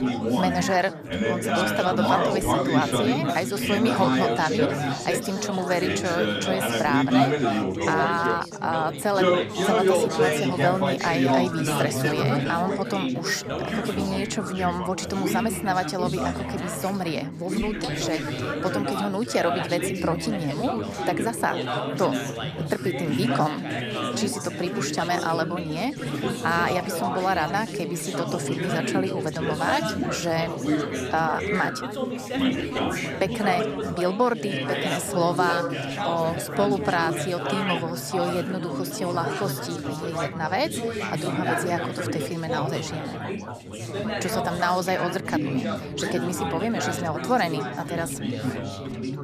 manažer, on sa dostáva do patovej situácie, aj so svojimi hodnotami, aj s tým, čo mu verí, čo, čo je správne. A, a celé celá tá situácia ho veľmi aj, aj vystresuje a on potom už ako keby niečo v ňom voči tomu zamestnávateľovi ako keby zomrie vo vnútri, že potom keď ho nutia robiť veci proti nemu, tak zasa to trpí tým výkon, či si to pripúšťame alebo nie. A ja by som bola rada, keby si toto firmy začali uvedomovať, že uh, mať pekné billboardy, pekné slova o spolupráci, o tímovosti, o jednoduchosti, o ľahkosti je jedna vec. A druhá vec je, ako to v tej firme naozaj žijeme. Čo sa tam naozaj odzrkadluje. Že keď my si povieme, že sme otvorení a teraz...